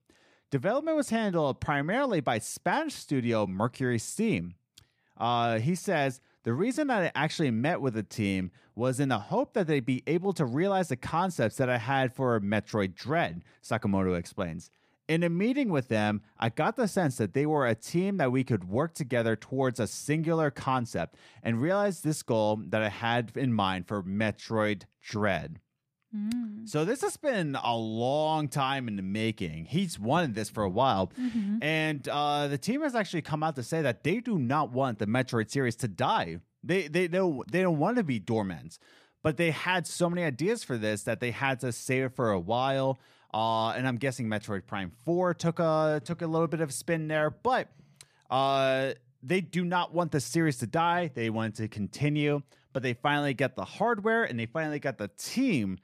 Development was handled primarily by Spanish studio Mercury Steam. Uh, he says, The reason that I actually met with the team was in the hope that they'd be able to realize the concepts that I had for Metroid Dread, Sakamoto explains. In a meeting with them, I got the sense that they were a team that we could work together towards a singular concept and realize this goal that I had in mind for Metroid Dread. Mm-hmm. So this has been a long time in the making. He's wanted this for a while, mm-hmm. and uh, the team has actually come out to say that they do not want the Metroid series to die. They they they don't, they don't want to be doormats, but they had so many ideas for this that they had to save it for a while. Uh, and I'm guessing Metroid Prime 4 took a took a little bit of a spin there, but uh, they do not want the series to die. They want it to continue, but they finally get the hardware and they finally got the team